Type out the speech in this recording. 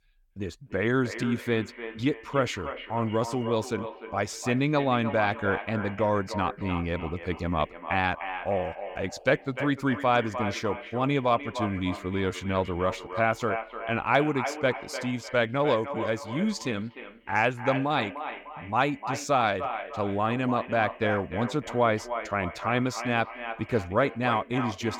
this bears defense get pressure on russell wilson by sending a linebacker and the guards not being able to pick him up at all. i expect the 335 is going to show plenty of opportunities for leo chanel to rush the passer and i would expect that steve spagnolo who has used him as the mic might decide to line him up back there once or twice try and time a snap because right now it is